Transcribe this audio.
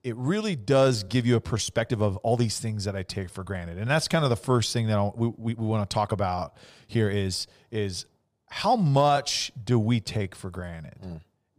it really does give you a perspective of all these things that I take for granted and that's kind of the first thing that I'll, we, we, we want to talk about here is is how much do we take for granted mm.